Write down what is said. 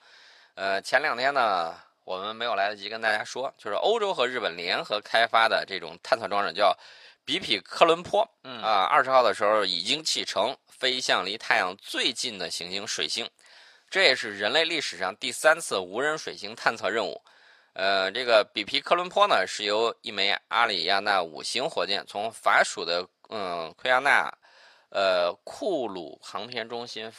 。呃，前两天呢。我们没有来得及跟大家说，就是欧洲和日本联合开发的这种探测装置叫“比皮科伦坡、嗯”，啊，二十号的时候已经启程飞向离太阳最近的行星水星，这也是人类历史上第三次无人水星探测任务。呃，这个比皮科伦坡呢是由一枚阿里亚纳五型火箭从法属的嗯奎亚纳。呃，库鲁航天中心